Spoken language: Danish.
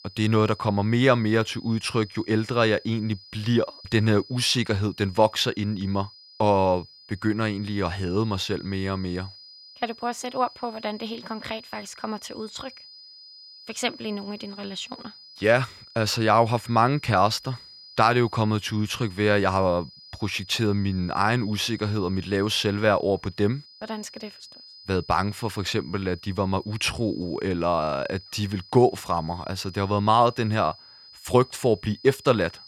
Og det er noget, der kommer mere og mere til udtryk, jo ældre jeg egentlig bliver. Den her usikkerhed, den vokser ind i mig, og begynder egentlig at hade mig selv mere og mere. Kan du prøve at sætte ord på, hvordan det helt konkret faktisk kommer til udtryk? For eksempel i nogle af dine relationer. Ja, altså jeg har jo haft mange kærester. Der er det jo kommet til udtryk ved, at jeg har projekteret min egen usikkerhed og mit lave selvværd over på dem. Hvordan skal det forstås? Jeg har været bange for for eksempel, at de var mig utro, eller at de vil gå fra mig. Altså det har været meget den her frygt for at blive efterladt.